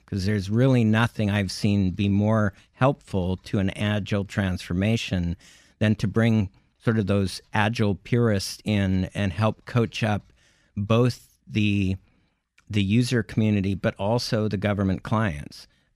there's really nothing I've seen be more helpful to an agile transformation than to bring sort of those agile purists in and help coach up both the, the user community, but also the government clients.